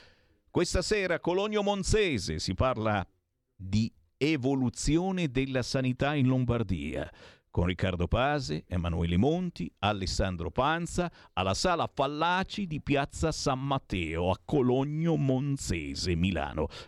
Questa sera, a colonio monzese, si parla di evoluzione della sanità in Lombardia con Riccardo Pase, Emanuele Monti, Alessandro Panza, alla sala fallaci di Piazza San Matteo a Cologno Monzese, Milano.